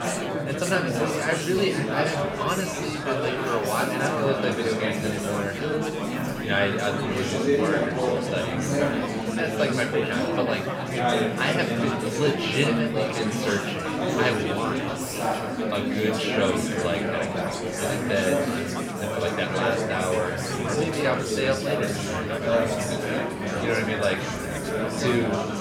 and sometimes i like i really I, I have honestly been like for a while and i don't really play video games anymore you know i I'd usually sure. do some work or some studying or whatever that's like my free time but like i have be- legitimately been searching i want a good show to like that I can like sit in bed and for like that last hour or maybe mm-hmm. I would stay up later than 9 if I found this good show. You know what I mean like to